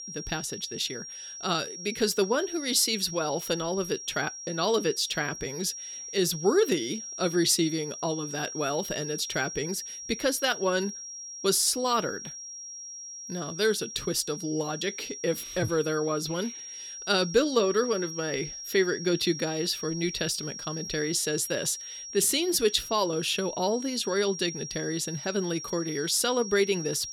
the passage this year, uh, because the one who receives wealth and all of and tra- all of its trappings is worthy of receiving all of that wealth and its trappings, because that one was slaughtered. Now, there's a twist of logic, if ever there was one. Uh, Bill Loader, one of my favorite go to guys for New Testament commentaries, says this The scenes which follow show all these royal dignitaries and heavenly courtiers celebrating this